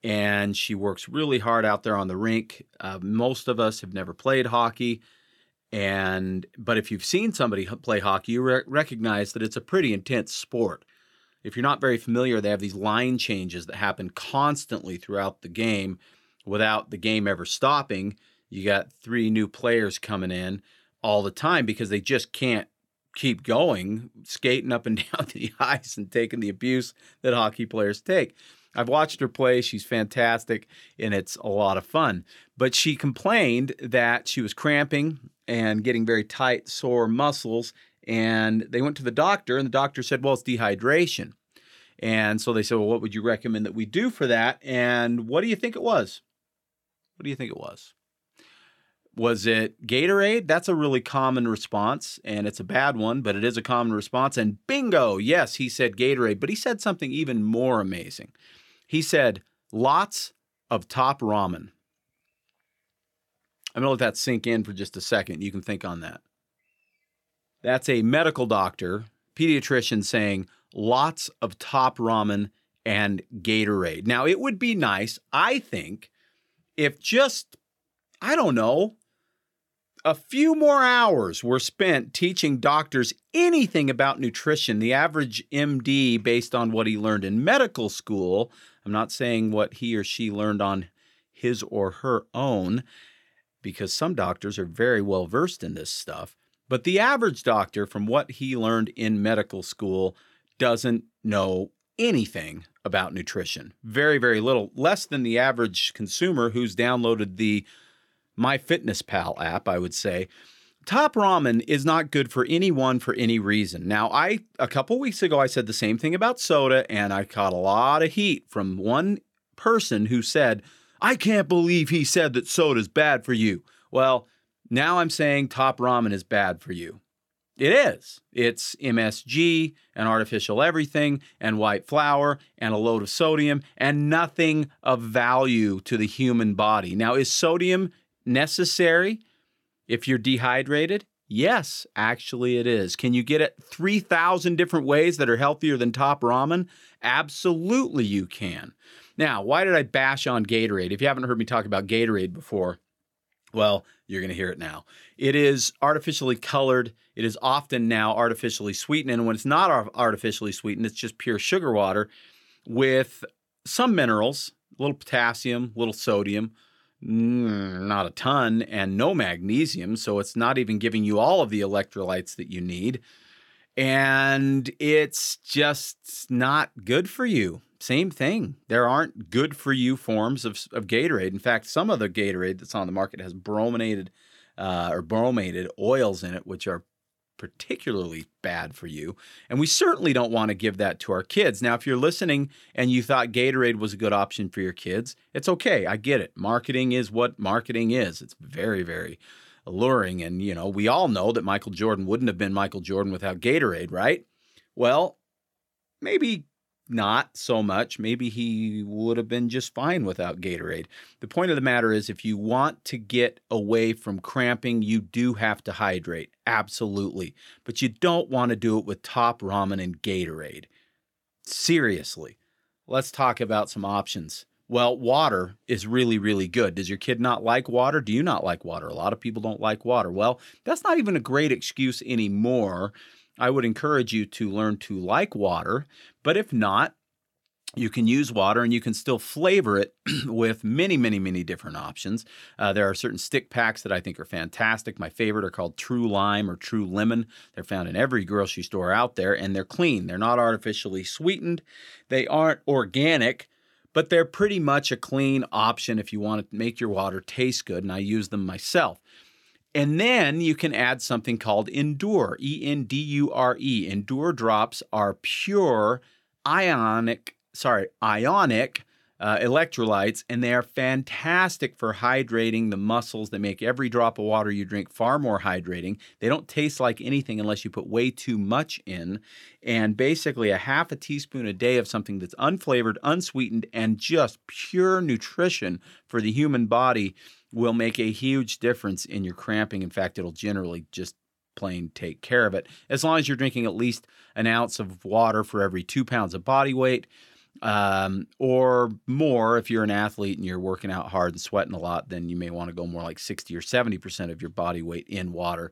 And she works really hard out there on the rink. Uh, most of us have never played hockey. And but if you've seen somebody play hockey, you re- recognize that it's a pretty intense sport. If you're not very familiar, they have these line changes that happen constantly throughout the game without the game ever stopping. You got three new players coming in all the time because they just can't keep going, skating up and down the ice and taking the abuse that hockey players take. I've watched her play, she's fantastic and it's a lot of fun. But she complained that she was cramping and getting very tight, sore muscles. And they went to the doctor, and the doctor said, Well, it's dehydration. And so they said, Well, what would you recommend that we do for that? And what do you think it was? What do you think it was? Was it Gatorade? That's a really common response, and it's a bad one, but it is a common response. And bingo, yes, he said Gatorade, but he said something even more amazing. He said, Lots of top ramen. I'm going to let that sink in for just a second. You can think on that. That's a medical doctor, pediatrician saying lots of top ramen and Gatorade. Now, it would be nice, I think, if just, I don't know, a few more hours were spent teaching doctors anything about nutrition. The average MD, based on what he learned in medical school, I'm not saying what he or she learned on his or her own, because some doctors are very well versed in this stuff. But the average doctor, from what he learned in medical school, doesn't know anything about nutrition. Very, very little, less than the average consumer who's downloaded the MyFitnessPal app, I would say. Top ramen is not good for anyone for any reason. Now, I a couple weeks ago I said the same thing about soda, and I caught a lot of heat from one person who said, I can't believe he said that soda's bad for you. Well, now, I'm saying top ramen is bad for you. It is. It's MSG and artificial everything and white flour and a load of sodium and nothing of value to the human body. Now, is sodium necessary if you're dehydrated? Yes, actually, it is. Can you get it 3,000 different ways that are healthier than top ramen? Absolutely, you can. Now, why did I bash on Gatorade? If you haven't heard me talk about Gatorade before, well, you're going to hear it now. It is artificially colored. It is often now artificially sweetened. And when it's not artificially sweetened, it's just pure sugar water with some minerals, a little potassium, a little sodium, not a ton, and no magnesium. So it's not even giving you all of the electrolytes that you need. And it's just not good for you. Same thing. There aren't good for you forms of, of Gatorade. In fact, some other Gatorade that's on the market has brominated uh, or bromated oils in it, which are particularly bad for you. And we certainly don't want to give that to our kids. Now, if you're listening and you thought Gatorade was a good option for your kids, it's okay. I get it. Marketing is what marketing is. It's very, very alluring. And, you know, we all know that Michael Jordan wouldn't have been Michael Jordan without Gatorade, right? Well, maybe. Not so much. Maybe he would have been just fine without Gatorade. The point of the matter is, if you want to get away from cramping, you do have to hydrate. Absolutely. But you don't want to do it with top ramen and Gatorade. Seriously. Let's talk about some options. Well, water is really, really good. Does your kid not like water? Do you not like water? A lot of people don't like water. Well, that's not even a great excuse anymore. I would encourage you to learn to like water, but if not, you can use water and you can still flavor it with many, many, many different options. Uh, there are certain stick packs that I think are fantastic. My favorite are called True Lime or True Lemon. They're found in every grocery store out there and they're clean. They're not artificially sweetened, they aren't organic, but they're pretty much a clean option if you want to make your water taste good. And I use them myself and then you can add something called endure e-n-d-u-r-e endure drops are pure ionic sorry ionic uh, electrolytes and they are fantastic for hydrating the muscles that make every drop of water you drink far more hydrating they don't taste like anything unless you put way too much in and basically a half a teaspoon a day of something that's unflavored unsweetened and just pure nutrition for the human body Will make a huge difference in your cramping. In fact, it'll generally just plain take care of it as long as you're drinking at least an ounce of water for every two pounds of body weight um, or more. If you're an athlete and you're working out hard and sweating a lot, then you may want to go more like 60 or 70% of your body weight in water.